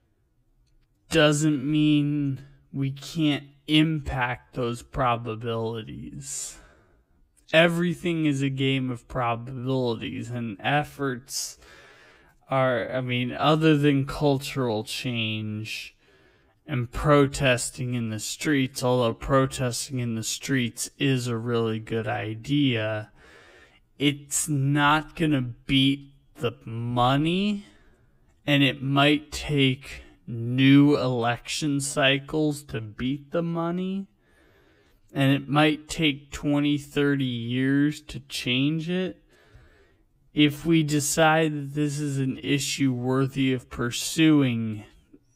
doesn't mean we can't impact those probabilities everything is a game of probabilities and efforts are i mean other than cultural change and protesting in the streets although protesting in the streets is a really good idea it's not going to beat the money and it might take new election cycles to beat the money and it might take 20, 30 years to change it. If we decide that this is an issue worthy of pursuing,